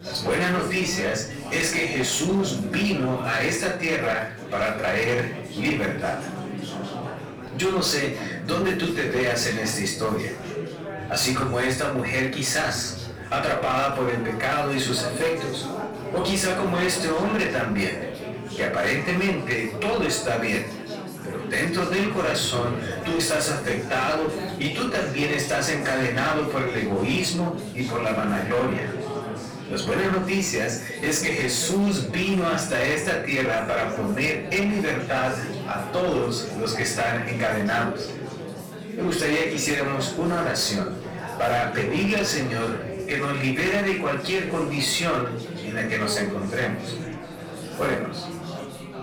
Las buenas noticias es que Jesús vino a esta tierra para traer libertad. Yo no sé dónde tú te veas en esta historia, así como esta mujer quizás atrapada por el pecado y sus efectos, o quizá como este hombre también, que aparentemente todo está bien pero dentro del corazón tú estás afectado y tú también estás encadenado por el egoísmo y por la vanagloria. Las buenas noticias es que Jesús vino hasta esta tierra para poner en libertad a todos los que están encadenados. Me gustaría que hiciéramos una oración para pedirle al Señor que nos libere de cualquier condición en la que nos encontremos. Oremos.